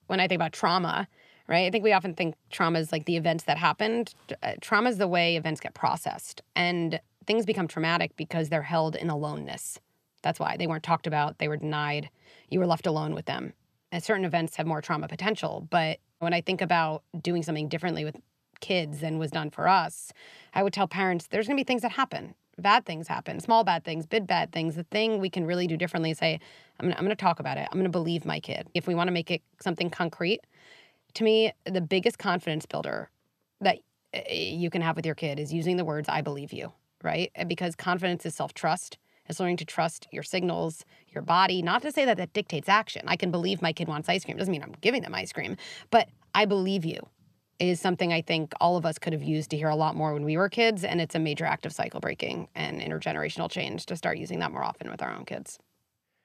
when i think about trauma right i think we often think trauma is like the events that happened trauma is the way events get processed and things become traumatic because they're held in aloneness that's why they weren't talked about they were denied you were left alone with them and certain events have more trauma potential but when i think about doing something differently with Kids and was done for us, I would tell parents there's gonna be things that happen. Bad things happen, small bad things, big bad things. The thing we can really do differently is say, I'm gonna, I'm gonna talk about it. I'm gonna believe my kid. If we wanna make it something concrete, to me, the biggest confidence builder that you can have with your kid is using the words, I believe you, right? Because confidence is self trust. It's learning to trust your signals, your body. Not to say that that dictates action. I can believe my kid wants ice cream. It doesn't mean I'm giving them ice cream, but I believe you is something I think all of us could have used to hear a lot more when we were kids and it's a major act of cycle breaking and intergenerational change to start using that more often with our own kids.